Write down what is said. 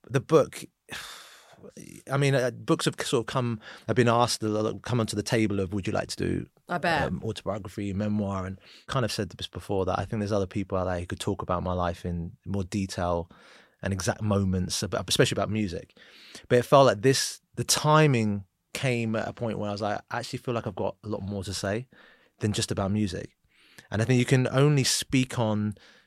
The book. I mean, books have sort of come. I've been asked to come onto the table of Would you like to do I bet. Um, autobiography, memoir, and kind of said this before that I think there's other people out there like who could talk about my life in more detail and exact moments, especially about music. But it felt like this. The timing came at a point where I was like, I actually feel like I've got a lot more to say than just about music. And I think you can only speak on